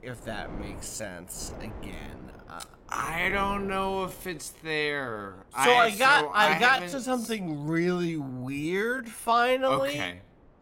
if that makes sense. Again, uh, I don't know if it's there. So I, I got so I, I got to something really weird finally. Okay.